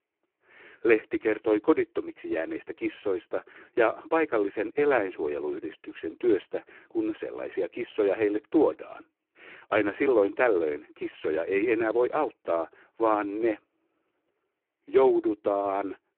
Lehti kertoi kodittomiksi jääneistä kissoista ja paikallisen eläinsuojeluyhdistyksen työstä, kun sellaisia kissoja heille tuodaan. Aina silloin tällöin kissoja ei enää voi auttaa, vaan ne joudutaan